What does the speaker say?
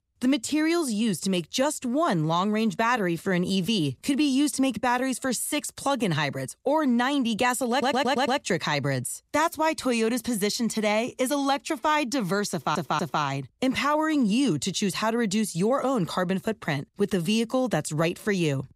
the materials used to make just one long range battery for an EV could be used to make batteries for six plug-in hybrids or 90 gas electric hybrids that's why Toyota's position today is electrified diversified empowering you to choose how to reduce your own carbon footprint with the vehicle that's right for you